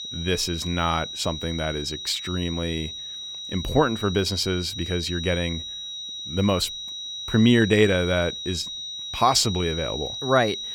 this is not something that is extremely important for businesses because you're getting the most premier data that is. Possibly available. Right.